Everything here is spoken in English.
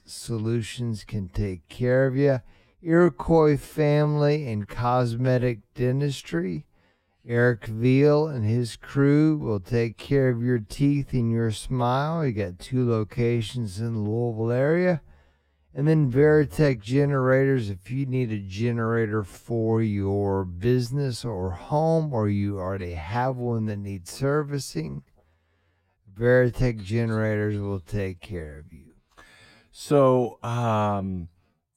Solutions can take care of you. Iroquois Family and Cosmetic Dentistry, Eric Veal and his crew will take care of your teeth and your smile. You got two locations in the Louisville area. And then Veritech Generators, if you need a generator for your business or home, or you already have one that needs servicing, Veritech Generators will take care of you. So, um,